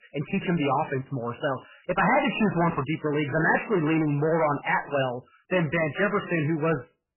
and teach him the offense more. So, if I had to choose one for deeper leagues, I'm actually leaning more on Atwell than Ben Jefferson, who was